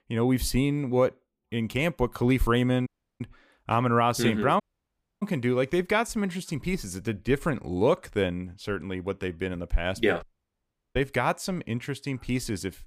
you know we've seen what. In camp, what Khalif Raymond, um, Amon Ross, St. Mm-hmm. Brown can do. Like, they've got some interesting pieces. It's a different look than certainly what they've been in the past, but yeah. they've got some interesting pieces. If